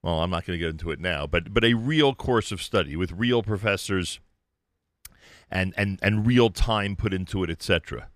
well I'm not going to get into it now but but a real course of study with real professors and and and real time put into it etc